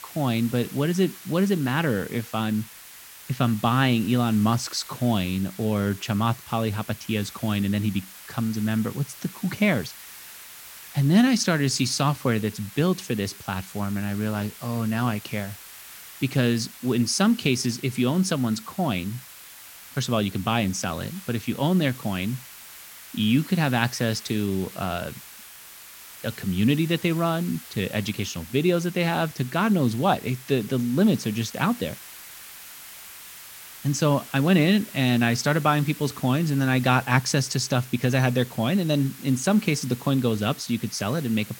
coin, but what does it what does it matter if I'm if I'm buying Elon Musk's coin or Chamath Palihapitiya's coin, and then he becomes a member? What's the who cares? And then I started to see software that's built for this platform, and I realized, oh, now I care, because in some cases, if you own someone's coin, first of all, you can buy and sell it, but if you own their coin, you could have access to. Uh, a community that they run, to educational videos that they have, to God knows what. It, the the limits are just out there. And so I went in and I started buying people's coins, and then I got access to stuff because I had their coin. And then in some cases the coin goes up, so you could sell it and make a